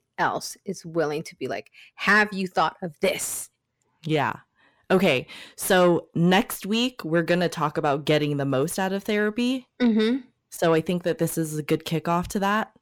else is willing to be like have you thought of this yeah Okay, so next week we're going to talk about getting the most out of therapy. Mm-hmm. So I think that this is a good kickoff to that.